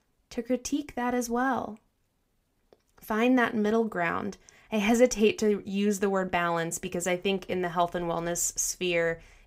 To critique that as well. Find that middle ground. I hesitate to use the word balance because I think in the health and wellness sphere,